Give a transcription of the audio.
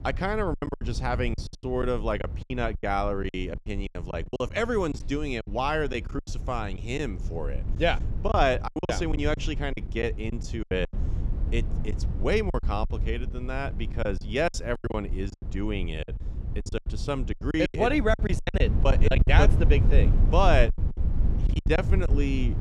I kind of remember just having sort of like a peanut gallery opinion of like, well, if everyone's doing it, why are they crucifying him for it? Yeah. But I will yeah. say when you actually kind of get into it, it it's way more complicated than that because yes, everyone is doing it. And so to some degree It's it, what he represented. But it, like it, that's but, the big thing. But he definitely,